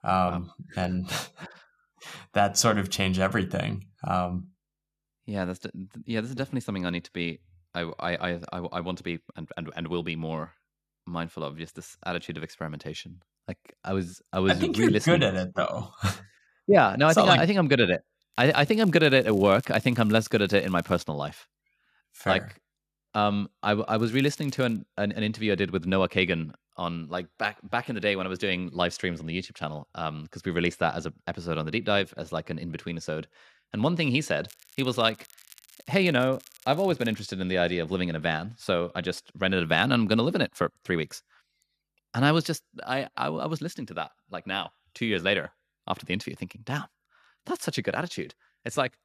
um, wow. and that sort of changed everything um, Yeah. That's de- yeah this is definitely something i need to be I, I I I want to be and, and, and will be more mindful of just this attitude of experimentation. Like I was I was really good that. at it though. Yeah, no, I think like... I, I think I'm good at it. I, I think I'm good at it at work. I think I'm less good at it in my personal life. Fair. Like um I I was re-listening to an, an, an interview I did with Noah Kagan on like back back in the day when I was doing live streams on the YouTube channel, um, because we released that as an episode on the deep dive, as like an in-between episode. And one thing he said, he was like, Hey, you know, I've always been interested in the idea of living in a van. So I just rented a van and I'm going to live in it for three weeks. And I was just, I, I, I was listening to that like now, two years later after the interview, thinking, damn, that's such a good attitude. It's like,